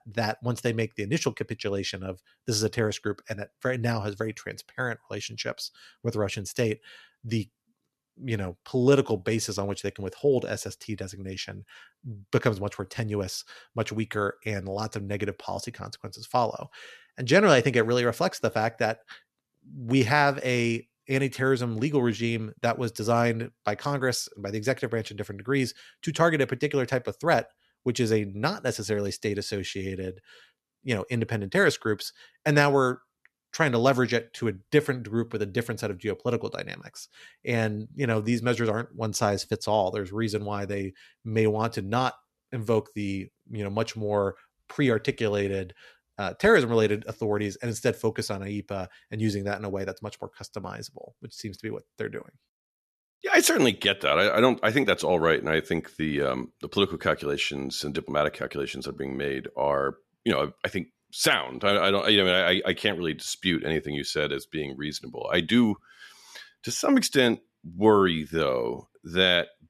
that once they make the initial capitulation of this is a terrorist group and that right now has very transparent relationships with the Russian state the you know political basis on which they can withhold sst designation becomes much more tenuous much weaker and lots of negative policy consequences follow and generally i think it really reflects the fact that we have a anti-terrorism legal regime that was designed by congress and by the executive branch in different degrees to target a particular type of threat which is a not necessarily state associated you know independent terrorist groups and now we're Trying to leverage it to a different group with a different set of geopolitical dynamics, and you know these measures aren't one size fits all. There's a reason why they may want to not invoke the you know much more pre-articulated uh, terrorism-related authorities, and instead focus on AIPA and using that in a way that's much more customizable, which seems to be what they're doing. Yeah, I certainly get that. I, I don't. I think that's all right, and I think the um, the political calculations and diplomatic calculations that are being made are you know I think sound I, I don't i, I mean I, I can't really dispute anything you said as being reasonable i do to some extent worry though that